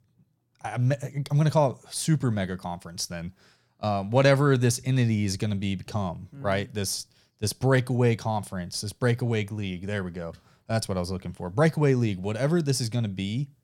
I'm, I'm going to call it super mega conference. Then, um, whatever this entity is going to be become, mm-hmm. right this this breakaway conference, this breakaway league. There we go. That's what I was looking for. Breakaway League. Whatever this is going to be,